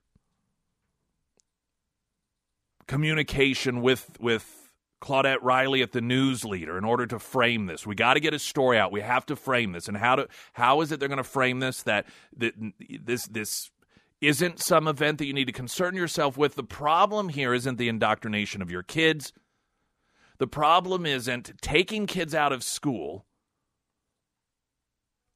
communication with with. Claudette Riley at the News Leader in order to frame this we got to get a story out we have to frame this and how do how is it they're going to frame this that, that this this isn't some event that you need to concern yourself with the problem here isn't the indoctrination of your kids the problem isn't taking kids out of school